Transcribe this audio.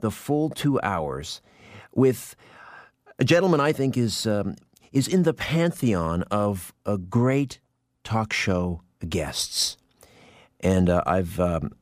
the full two hours with. A gentleman, I think, is um, is in the pantheon of uh, great talk show guests, and uh, I've um,